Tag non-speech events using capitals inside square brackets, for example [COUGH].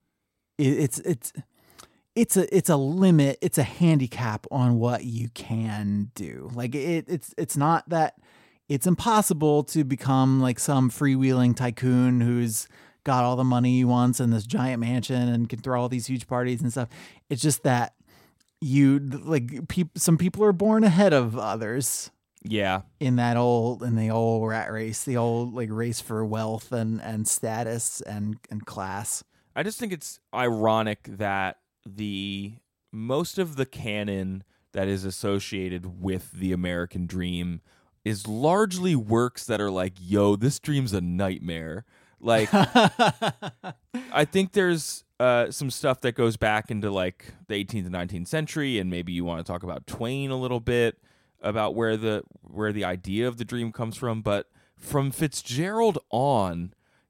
it, it's it's it's a it's a limit, it's a handicap on what you can do. Like it it's it's not that. It's impossible to become like some freewheeling tycoon who's got all the money he wants in this giant mansion and can throw all these huge parties and stuff. It's just that you like people. Some people are born ahead of others. Yeah, in that old in the old rat race, the old like race for wealth and and status and and class. I just think it's ironic that the most of the canon that is associated with the American dream is largely works that are like yo this dream's a nightmare like [LAUGHS] i think there's uh, some stuff that goes back into like the 18th and 19th century and maybe you want to talk about twain a little bit about where the where the idea of the dream comes from but from fitzgerald on